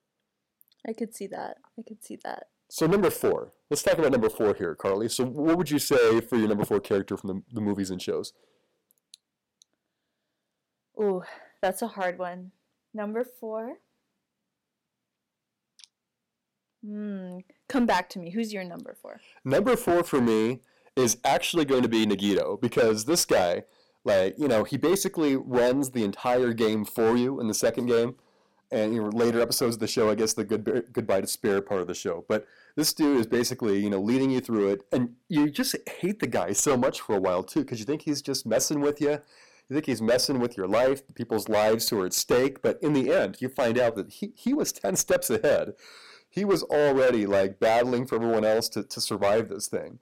I could see that. I could see that. So, number four, let's talk about number four here, Carly. So, what would you say for your number four character from the, the movies and shows? Oh, that's a hard one. Number four. Mm, come back to me. Who's your number four? Number four for me is actually going to be Nagito because this guy, like, you know, he basically runs the entire game for you in the second game and later episodes of the show i guess the good goodbye to spare part of the show but this dude is basically you know leading you through it and you just hate the guy so much for a while too because you think he's just messing with you you think he's messing with your life people's lives who are at stake but in the end you find out that he, he was 10 steps ahead he was already like battling for everyone else to, to survive this thing